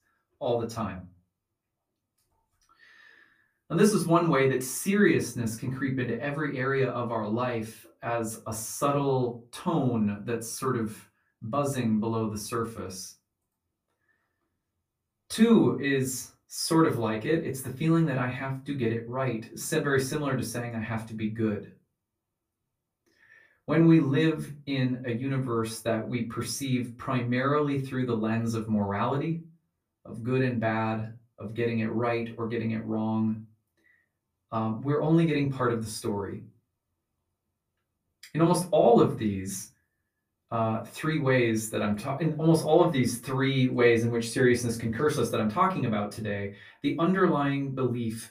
all the time. And this is one way that seriousness can creep into every area of our life as a subtle tone that's sort of buzzing below the surface. Two is. Sort of like it. It's the feeling that I have to get it right, very similar to saying I have to be good. When we live in a universe that we perceive primarily through the lens of morality, of good and bad, of getting it right or getting it wrong, um, we're only getting part of the story. In almost all of these, uh, three ways that I'm talking, almost all of these three ways in which seriousness can curse us that I'm talking about today, the underlying belief